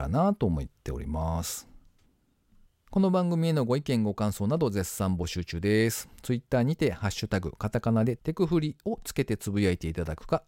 なと思っております。この番組へのご意見、ご感想など絶賛募集中です。ツイッターにて、ハッシュタグ、カタカナでテクフリをつけてつぶやいていただくか